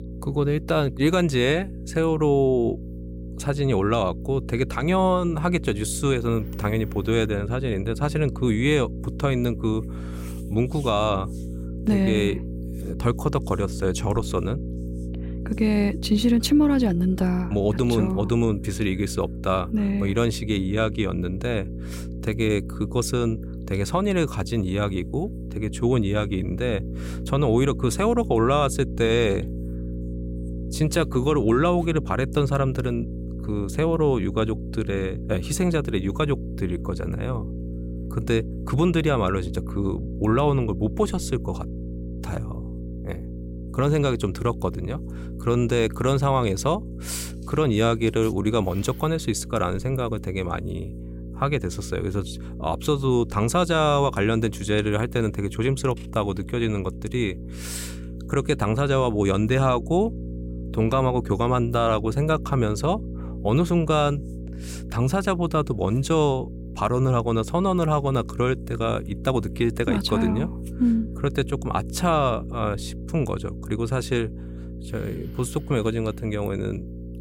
그거는 일단 일간지에 세월호 사진이 올라왔고 되게 당연하겠죠 뉴스에서는 당연히 보도해야 되는 사진인데 사실은 그 위에 붙어있는 그 문구가 되게 네. 덜커덕거렸어요 저로서는 그게 진실은 침몰하지 않는다 뭐 어둠은 어둠은 빛을 이길 수 없다 네. 뭐 이런 식의 이야기였는데 되게 그것은 되게 선의를 가진 이야기고 되게 좋은 이야기인데 저는 오히려 그 세월호가 올라왔을 때 진짜 그거를 올라오기를 바랬던 사람들은 그 세월호 유가족들의, 희생자들의 유가족들일 거잖아요. 근데 그분들이야말로 진짜 그 올라오는 걸못 보셨을 것 같아요. 네. 그런 생각이 좀 들었거든요. 그런데 그런 상황에서 그런 이야기를 우리가 먼저 꺼낼 수 있을까라는 생각을 되게 많이 하게 됐었어요. 그래서 앞서도 당사자와 관련된 주제를 할 때는 되게 조심스럽다고 느껴지는 것들이 그렇게 당사자와 뭐 연대하고 동감하고 교감한다라고 생각하면서 어느 순간 당사자보다도 먼저 발언을 하거나 선언을 하거나 그럴 때가 있다고 느낄 때가 맞아요. 있거든요. 음. 그럴 때 조금 아차 싶은 거죠. 그리고 사실 저희 보스토크 매거진 같은 경우에는